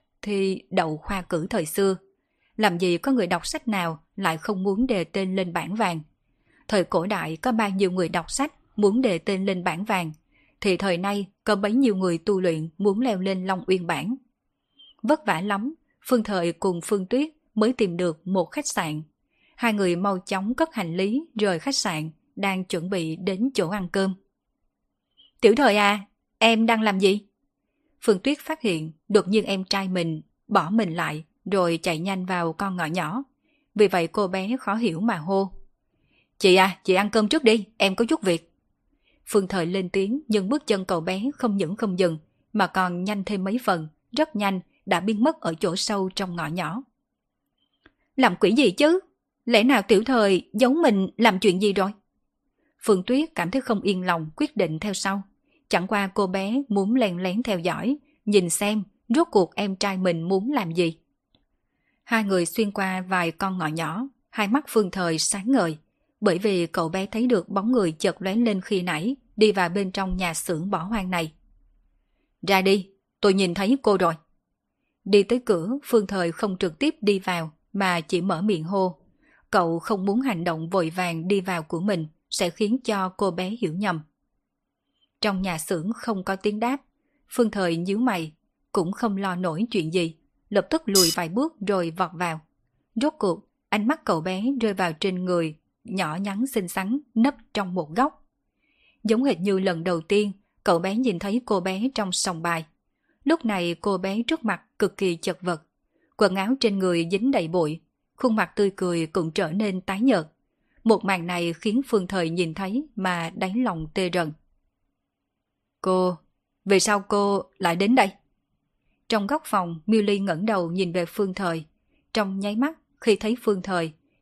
thì đậu khoa cử thời xưa. Làm gì có người đọc sách nào lại không muốn đề tên lên bảng vàng. Thời cổ đại có bao nhiêu người đọc sách muốn đề tên lên bảng vàng, thì thời nay có bấy nhiêu người tu luyện muốn leo lên Long Uyên Bản. Vất vả lắm, Phương Thời cùng Phương Tuyết mới tìm được một khách sạn. Hai người mau chóng cất hành lý rời khách sạn, đang chuẩn bị đến chỗ ăn cơm. Tiểu Thời à, em đang làm gì? Phương Tuyết phát hiện, đột nhiên em trai mình bỏ mình lại rồi chạy nhanh vào con ngọ nhỏ. Vì vậy cô bé khó hiểu mà hô. Chị à, chị ăn cơm trước đi, em có chút việc. Phương Thời lên tiếng nhưng bước chân cậu bé không những không dừng mà còn nhanh thêm mấy phần, rất nhanh, đã biến mất ở chỗ sâu trong ngọ nhỏ. Làm quỷ gì chứ? Lẽ nào tiểu thời giống mình làm chuyện gì rồi? Phương Tuyết cảm thấy không yên lòng quyết định theo sau chẳng qua cô bé muốn lén lén theo dõi, nhìn xem rốt cuộc em trai mình muốn làm gì. Hai người xuyên qua vài con ngõ nhỏ, hai mắt Phương Thời sáng ngời, bởi vì cậu bé thấy được bóng người chợt lóe lên khi nãy đi vào bên trong nhà xưởng bỏ hoang này. "Ra đi, tôi nhìn thấy cô rồi." Đi tới cửa, Phương Thời không trực tiếp đi vào mà chỉ mở miệng hô, cậu không muốn hành động vội vàng đi vào của mình sẽ khiến cho cô bé hiểu nhầm trong nhà xưởng không có tiếng đáp. Phương Thời nhíu mày, cũng không lo nổi chuyện gì, lập tức lùi vài bước rồi vọt vào. Rốt cuộc, ánh mắt cậu bé rơi vào trên người, nhỏ nhắn xinh xắn, nấp trong một góc. Giống hệt như lần đầu tiên, cậu bé nhìn thấy cô bé trong sòng bài. Lúc này cô bé trước mặt cực kỳ chật vật, quần áo trên người dính đầy bụi, khuôn mặt tươi cười cũng trở nên tái nhợt. Một màn này khiến Phương Thời nhìn thấy mà đánh lòng tê rần. Cô, về sao cô lại đến đây? Trong góc phòng, Miu Ly ngẩng đầu nhìn về phương thời. Trong nháy mắt, khi thấy phương thời,